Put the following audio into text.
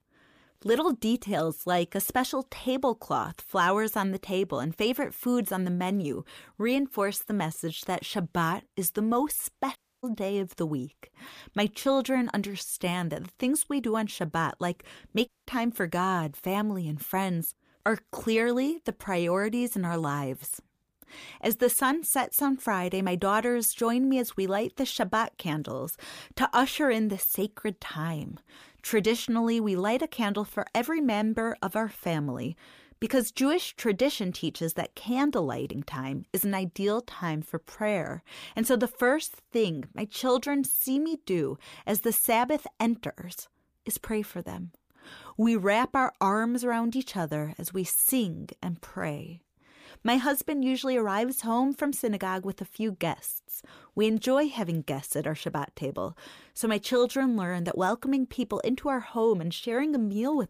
Little details like a special tablecloth, flowers on the table, and favorite foods on the menu reinforce the message that Shabbat is the most special day of the week. My children understand that the things we do on Shabbat, like making time for God, family, and friends, are clearly the priorities in our lives. As the sun sets on Friday, my daughters join me as we light the Shabbat candles to usher in the sacred time. Traditionally, we light a candle for every member of our family because Jewish tradition teaches that candle lighting time is an ideal time for prayer. And so the first thing my children see me do as the Sabbath enters is pray for them. We wrap our arms around each other as we sing and pray. My husband usually arrives home from synagogue with a few guests. We enjoy having guests at our Shabbat table, so my children learn that welcoming people into our home and sharing a meal